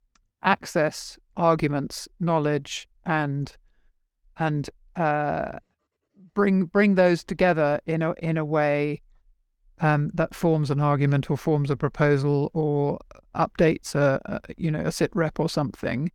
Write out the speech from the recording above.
access arguments knowledge and and uh, Bring, bring those together in a in a way um, that forms an argument or forms a proposal or updates a, a you know a sit rep or something